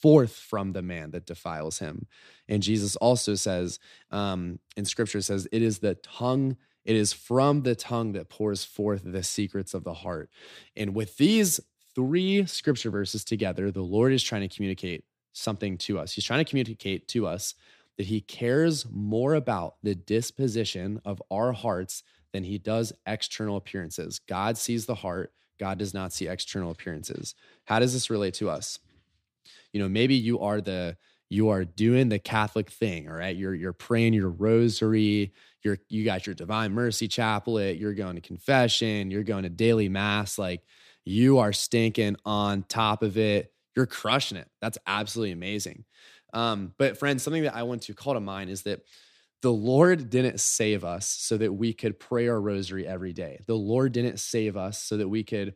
from the man that defiles him. And Jesus also says, um, in scripture says, It is the tongue, it is from the tongue that pours forth the secrets of the heart. And with these three scripture verses together, the Lord is trying to communicate something to us. He's trying to communicate to us that he cares more about the disposition of our hearts than he does external appearances. God sees the heart, God does not see external appearances. How does this relate to us? You know, maybe you are the you are doing the Catholic thing, all right? You're you're praying your rosary, you're you got your divine mercy chaplet, you're going to confession, you're going to daily mass like you are stinking on top of it. You're crushing it. That's absolutely amazing. Um, but, friends, something that I want to call to mind is that the Lord didn't save us so that we could pray our rosary every day. The Lord didn't save us so that we could